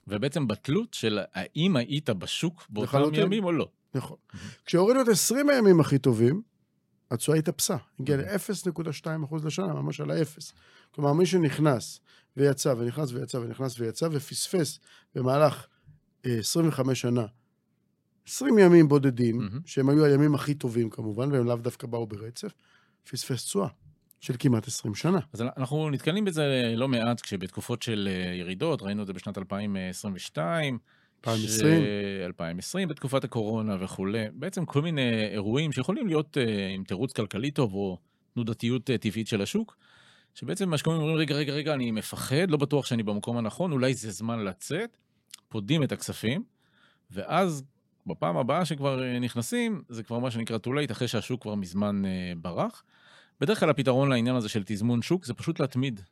ובעצם בתלות של האם היית בשוק באותם ימים. ימים או לא. נכון. Mm-hmm. כשהורידו את 20 הימים הכי טובים, התשואה התאפסה. הגיעה ל-0.2% אחוז לשנה, ממש על ה-0. כלומר, מי שנכנס ויצא ונכנס ויצא ונכנס ויצא, ופספס במהלך 25 שנה, 20 ימים בודדים, mm-hmm. שהם היו הימים הכי טובים כמובן, והם לאו דווקא באו ברצף, פספס תשואה של כמעט 20 שנה. אז אנחנו נתקלים בזה לא מעט, כשבתקופות של ירידות, ראינו את זה בשנת 2022. 2020. ש- 2020, בתקופת הקורונה וכולי. בעצם כל מיני אירועים שיכולים להיות uh, עם תירוץ כלכלי טוב או תנודתיות uh, טבעית של השוק, שבעצם מה שקוראים, אומרים, רגע, רגע, רגע, אני מפחד, לא בטוח שאני במקום הנכון, אולי זה זמן לצאת. פודים את הכספים, ואז... בפעם הבאה שכבר נכנסים, זה כבר מה שנקרא טולייט, אחרי שהשוק כבר מזמן ברח. בדרך כלל הפתרון לעניין הזה של תזמון שוק זה פשוט להתמיד